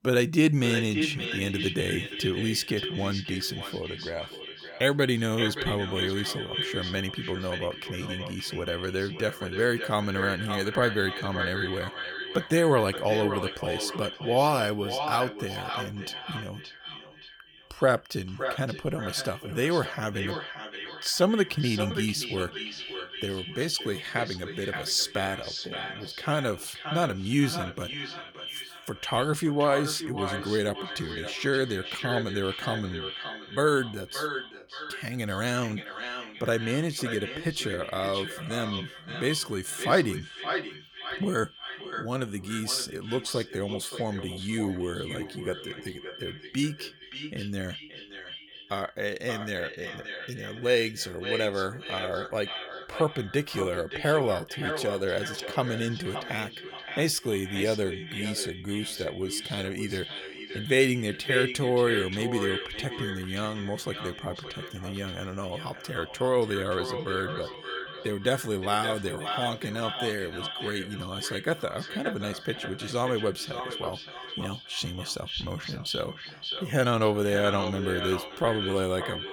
But I did manage at the end of the day to at least get one decent photograph. Everybody knows probably, or at least I'm sure many people know about Canadian geese or whatever. They're definitely very common around here. They're probably very common everywhere, but they were like all over the place. But while I was out there and, you know, prepped and kind of put on my stuff, they were having a some of the canadian geese were they were basically having a bit of a spat out there it was kind of not amusing but photography wise it was a great opportunity sure they're common they're a common bird that's hanging around but i managed to get a picture of them basically fighting where one of the geese it looks like they almost formed a u where like you got the, the, their beak in their are in their, in their in their legs or whatever are like perpendicular or parallel to each other as it's coming in to attack basically the other geese or goose that was kind of either invading their territory or maybe they were protecting their young most likely they're probably protecting the young i don't know how territorial they are as a bird but they were definitely loud they were honking out there it was great you know so i got the kind of a nice picture which is on my website as well you know shameless self-promotion so you head on over there, I don't remember. There's probably like a